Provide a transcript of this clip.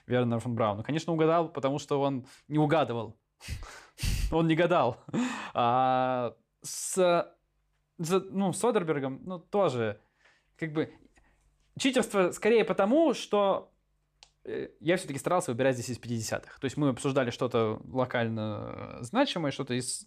Вернер фон Браун. Конечно, угадал, потому что он не угадывал. Он не гадал. Ну, Содербергом, ну тоже. Как бы. Читерство скорее потому, что. Я все-таки старался выбирать здесь из 50-х. То есть мы обсуждали что-то локально значимое, что-то из